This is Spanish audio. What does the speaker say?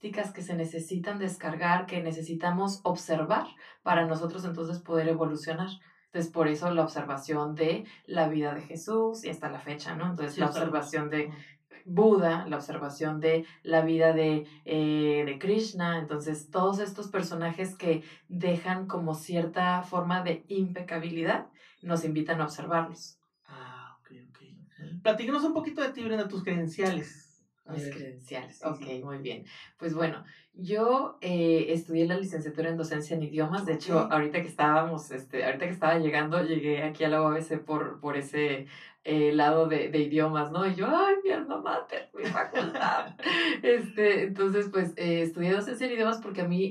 que se necesitan descargar, que necesitamos observar para nosotros entonces poder evolucionar. Entonces, por eso la observación de la vida de Jesús y hasta la fecha, ¿no? Entonces, sí, la observación la de... Uh-huh. Buda, la observación de la vida de, eh, de Krishna. Entonces, todos estos personajes que dejan como cierta forma de impecabilidad nos invitan a observarlos. Ah, ok, ok. Platíguenos un poquito de ti, Brenda, tus credenciales. A mis ver. credenciales. Ok, sí, sí. muy bien. Pues bueno, yo eh, estudié la licenciatura en Docencia en Idiomas. Okay. De hecho, ahorita que estábamos, este, ahorita que estaba llegando, llegué aquí a la UABC por, por ese eh, lado de, de idiomas, ¿no? Y yo, ay, mi alma mater, mi facultad. este, entonces, pues eh, estudié Docencia en Idiomas porque a mí